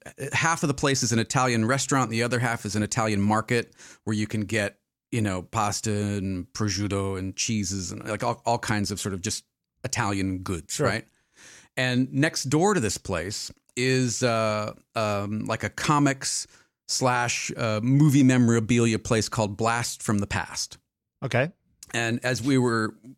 a half of the place is an Italian restaurant, and the other half is an Italian market where you can get you know pasta and prosciutto and cheeses and like all, all kinds of sort of just italian goods sure. right and next door to this place is uh, um, like a comics slash uh, movie memorabilia place called blast from the past okay and as we were